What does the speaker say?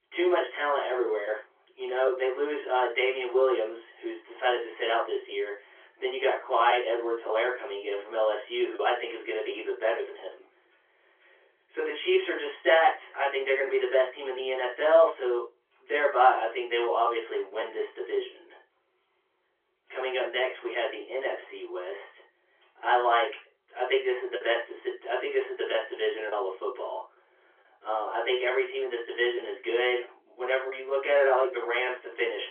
too much talent everywhere. You know, they lose uh, Damian Williams, who's decided to sit out this year. Then you got Clyde Edwards Hilaire coming in from LSU, who I think is going to be even better than him. So the Chiefs are just stacked. I think they're going to be the best team in the NFL. So thereby, I think they will obviously win this division. Coming up next, we have the NFC West. I like, I think this is the best, I think this is the best division in all of football. Uh, i think every team in this division is good whenever you look at it i like the rams to finish